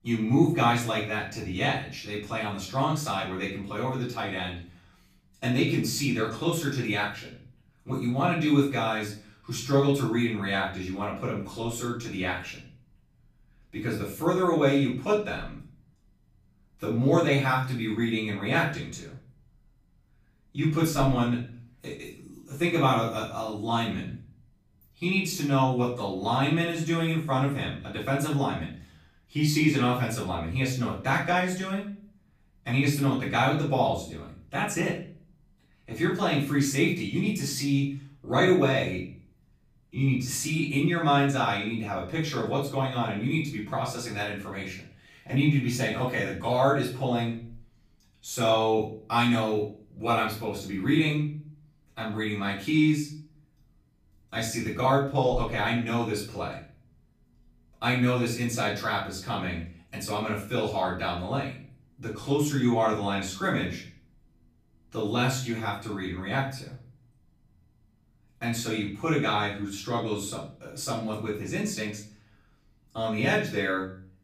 You move guys like that to the edge. They play on the strong side where they can play over the tight end and they can see they're closer to the action. What you want to do with guys who struggle to read and react is you want to put them closer to the action because the further away you put them, the more they have to be reading and reacting to. You put someone, think about a, a, a lineman. He needs to know what the lineman is doing in front of him, a defensive lineman. He sees an offensive lineman. He has to know what that guy is doing, and he has to know what the guy with the ball is doing. That's it. If you're playing free safety, you need to see right away. You need to see in your mind's eye. You need to have a picture of what's going on, and you need to be processing that information. And you need to be saying, okay, the guard is pulling. So I know what I'm supposed to be reading. I'm reading my keys. I see the guard pull. Okay, I know this play. I know this inside trap is coming, and so I'm going to fill hard down the lane. The closer you are to the line of scrimmage, the less you have to read and react to. And so you put a guy who struggles somewhat with his instincts on the edge there,